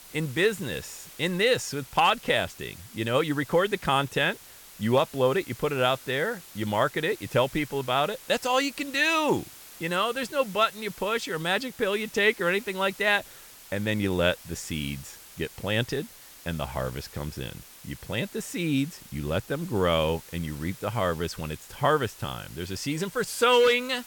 in business, in this, with podcasting, you know, you record the content, you upload it, you put it out there, you market it, you tell people about it. That's all you can do. You know, there's no button you push or a magic pill you take or anything like that. And then you let the seeds get planted and the harvest comes in. You plant the seeds, you let them grow, and you reap the harvest when it's harvest time. There's a season for sowing